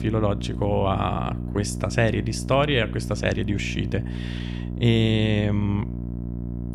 logico a questa serie di storie e a questa serie di uscite. E,